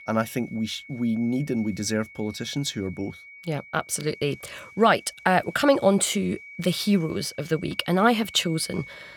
and I think we sh- we need and we deserve politicians who are both yeah absolutely right uh, we're coming on to the heroes of the week and I have chosen